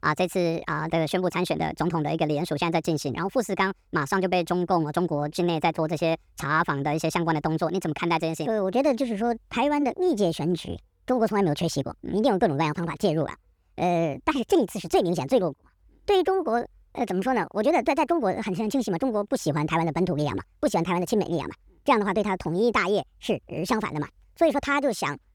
啊，这次啊的、这个、宣布参选的总统的一个联署，现在在进行。然后，富士康马上就被中共啊中国境内在做这些查访的一些相关的动作。你怎么看待这件事情？呃，我觉得就是说，台湾的历届选举。中国从来没有缺席过，一定有各种各样方法介入啊，呃，但是这一次是最明显、最露骨。对于中国，呃，怎么说呢？我觉得在在中国很清晰嘛，中国不喜欢台湾的本土力量嘛，不喜欢台湾的亲美力量嘛，这样的话对他的统一大业是相反的嘛，所以说他就想